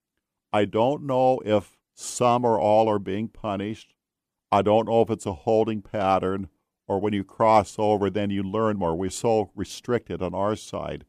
I don't know if some or all are being punished. I don't know if it's a holding pattern or when you cross over, then you learn more. We're so restricted on our side.